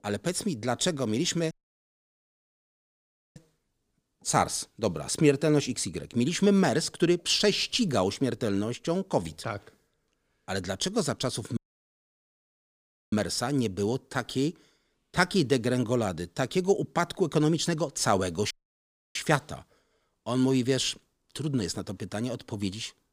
Ale powiedz mi, dlaczego mieliśmy SARS, dobra, śmiertelność XY. Mieliśmy MERS, który prześcigał śmiertelnością COVID. Tak. Ale dlaczego za czasów Mersa nie było takiej, takiej degręgolady, takiego upadku ekonomicznego całego świata? On mówi, wiesz, trudno jest na to pytanie odpowiedzieć.